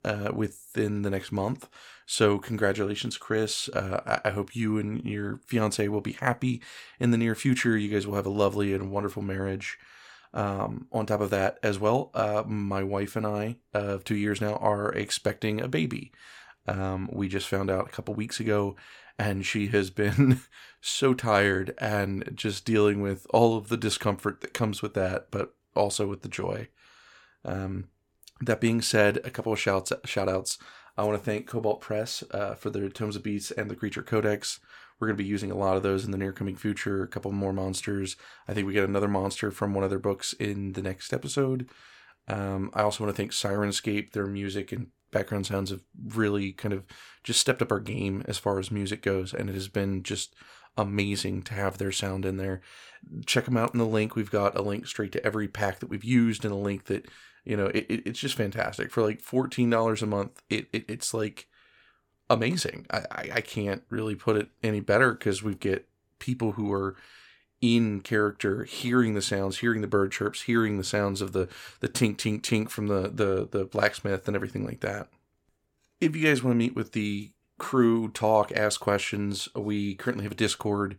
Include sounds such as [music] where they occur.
uh, within the next month so congratulations Chris uh, I, I hope you and your fiance will be happy in the near future you guys will have a lovely and wonderful marriage um, on top of that as well uh, my wife and I of uh, two years now are expecting a baby. Um, we just found out a couple weeks ago and she has been [laughs] so tired and just dealing with all of the discomfort that comes with that, but also with the joy. Um, that being said, a couple of shouts, shout outs. I want to thank Cobalt Press, uh, for their Tomes of Beats and the Creature Codex. We're going to be using a lot of those in the near coming future. A couple more monsters. I think we get another monster from one of their books in the next episode. Um, I also want to thank Sirenscape, their music and, Background sounds have really kind of just stepped up our game as far as music goes, and it has been just amazing to have their sound in there. Check them out in the link. We've got a link straight to every pack that we've used, and a link that you know it, it's just fantastic. For like fourteen dollars a month, it, it it's like amazing. I I can't really put it any better because we get people who are. In character, hearing the sounds, hearing the bird chirps, hearing the sounds of the the tink tink tink from the, the the blacksmith and everything like that. If you guys want to meet with the crew, talk, ask questions, we currently have a Discord.